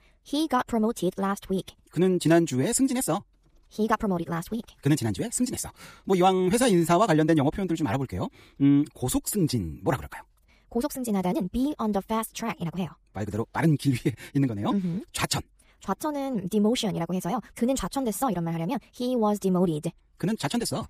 he got promoted last week. 그는 지난 주에 승진했어. He got promoted last week. 그는 지난 주에 승진했어. 뭐 이왕 회사 인사와 관련된 영어 표현들 좀 알아볼게요. 음, 고속승진, 뭐라 그럴까요? 고속승진 하다는 be on the fast track이라고 해요. 말 그대로 빠른 길 위에 있는 거네요. 음흠. 좌천. 좌천은 demotion이라고 해서요. 그는 좌천 됐어. 이런 말 하려면, he was demoted. 그는 좌천 됐어.